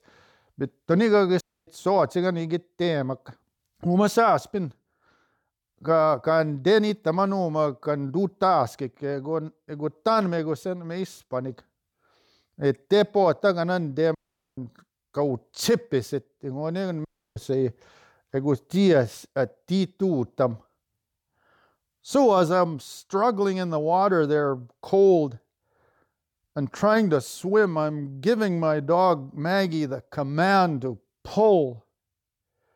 , et on igaüks kes soovitab , seega mingit teemaga , kuhu ma saaksin . So as I'm struggling in the water, they're cold and trying to swim. I'm giving my dog Maggie the command to pull,